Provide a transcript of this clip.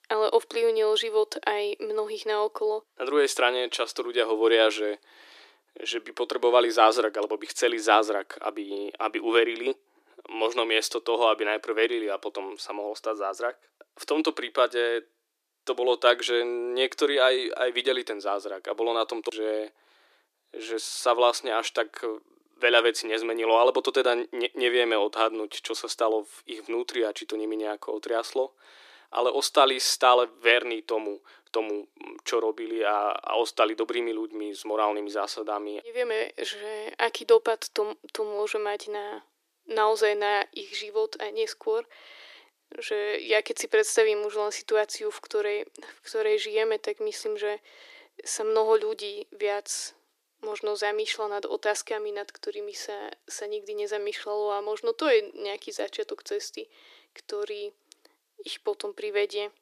ale ovplyvnil život aj mnohých naokolo. Na druhej strane často ľudia hovoria, že, že by potrebovali zázrak, alebo by chceli zázrak, aby, aby uverili. Možno miesto toho, aby najprv verili a potom sa mohol stať zázrak. V tomto prípade to bolo tak, že niektorí aj, aj videli ten zázrak a bolo na tom to, že, že sa vlastne až tak veľa vecí nezmenilo. Alebo to teda ne, nevieme odhadnúť, čo sa stalo v ich vnútri a či to nimi nejako otriaslo ale ostali stále verní tomu, tomu, čo robili a, a, ostali dobrými ľuďmi s morálnymi zásadami. Nevieme, že aký dopad to, to môže mať na, naozaj na ich život aj neskôr. Že ja keď si predstavím už len situáciu, v ktorej, v ktorej, žijeme, tak myslím, že sa mnoho ľudí viac možno zamýšľa nad otázkami, nad ktorými sa, sa nikdy nezamýšľalo a možno to je nejaký začiatok cesty, ktorý, ich potom privedie